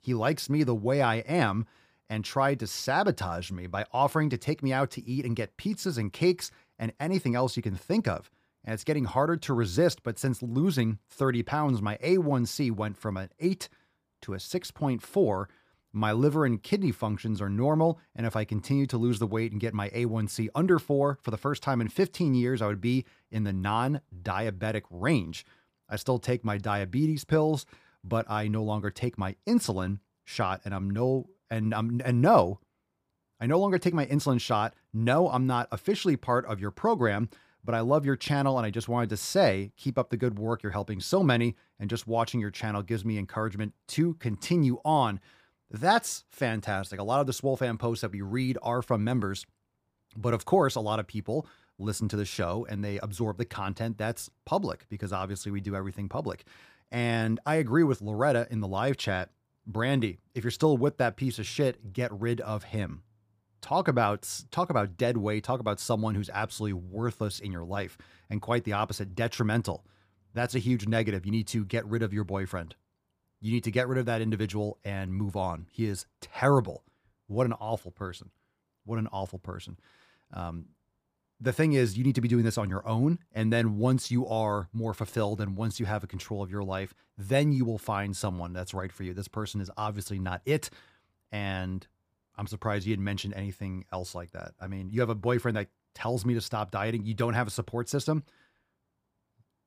He likes me the way I am and tried to sabotage me by offering to take me out to eat and get pizzas and cakes and anything else you can think of. And it's getting harder to resist. But since losing 30 pounds, my A1C went from an 8 to a 6.4. My liver and kidney functions are normal and if I continue to lose the weight and get my A1C under 4 for the first time in 15 years I would be in the non-diabetic range. I still take my diabetes pills but I no longer take my insulin shot and I'm no and I'm and no. I no longer take my insulin shot. No, I'm not officially part of your program, but I love your channel and I just wanted to say keep up the good work. You're helping so many and just watching your channel gives me encouragement to continue on. That's fantastic. A lot of the swole fan posts that we read are from members, but of course, a lot of people listen to the show and they absorb the content that's public because obviously we do everything public. And I agree with Loretta in the live chat, Brandy. If you're still with that piece of shit, get rid of him. Talk about talk about dead weight, talk about someone who's absolutely worthless in your life. And quite the opposite, detrimental. That's a huge negative. You need to get rid of your boyfriend you need to get rid of that individual and move on he is terrible what an awful person what an awful person um, the thing is you need to be doing this on your own and then once you are more fulfilled and once you have a control of your life then you will find someone that's right for you this person is obviously not it and i'm surprised you didn't mention anything else like that i mean you have a boyfriend that tells me to stop dieting you don't have a support system